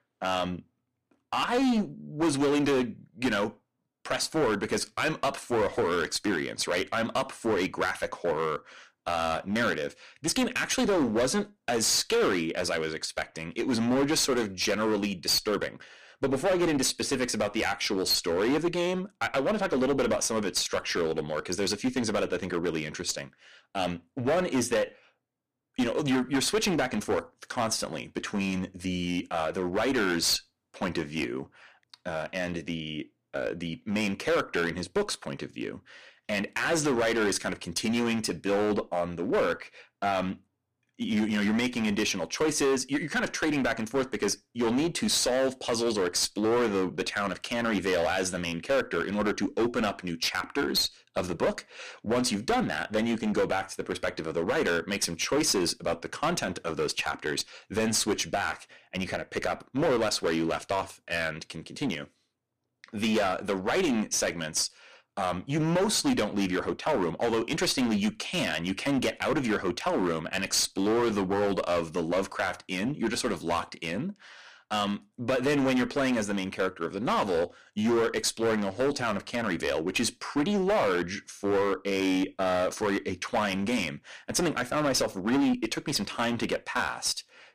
Um, I was willing to, you know press forward because i'm up for a horror experience right i'm up for a graphic horror uh, narrative this game actually though wasn't as scary as i was expecting it was more just sort of generally disturbing but before i get into specifics about the actual story of the game i, I want to talk a little bit about some of its structure a little more because there's a few things about it that i think are really interesting um, one is that you know you're, you're switching back and forth constantly between the uh, the writer's point of view uh, and the uh, the main character in his book's point of view and as the writer is kind of continuing to build on the work um, you, you know you're making additional choices you're, you're kind of trading back and forth because you'll need to solve puzzles or explore the, the town of cannery vale as the main character in order to open up new chapters of the book once you've done that then you can go back to the perspective of the writer make some choices about the content of those chapters then switch back and you kind of pick up more or less where you left off and can continue the, uh, the writing segments, um, you mostly don't leave your hotel room. Although interestingly, you can you can get out of your hotel room and explore the world of the Lovecraft Inn. You're just sort of locked in. Um, but then, when you're playing as the main character of the novel, you're exploring the whole town of Cannery vale, which is pretty large for a, uh, for a, a Twine game. And something I found myself really it took me some time to get past